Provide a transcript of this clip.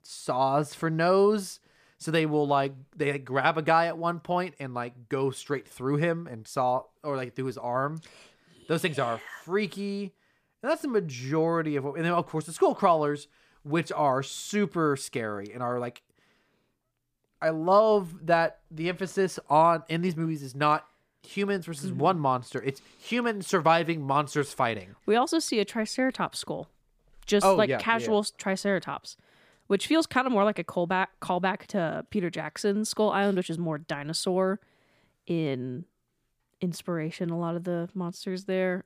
saws for nose so they will like they like grab a guy at one point and like go straight through him and saw or like through his arm. Yeah. Those things are freaky, and that's the majority of. And then of course the skull crawlers, which are super scary and are like, I love that the emphasis on in these movies is not humans versus mm. one monster; it's human surviving monsters fighting. We also see a triceratops skull, just oh, like yeah, casual yeah. triceratops. Which feels kind of more like a callback, callback to Peter Jackson's Skull Island, which is more dinosaur in inspiration. A lot of the monsters there,